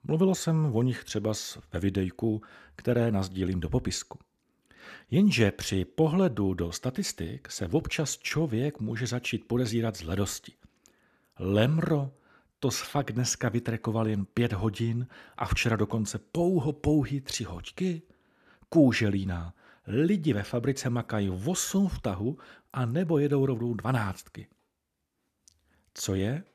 Mluvilo jsem o nich třeba ve videjku, které dílím do popisku. Jenže při pohledu do statistik se občas člověk může začít podezírat z ledosti. Lemro, to s fakt dneska vytrekoval jen pět hodin a včera dokonce pouho pouhy tři hoďky? Kůželína, lidi ve fabrice makají osm v vtahu a nebo jedou rovnou dvanáctky. Co je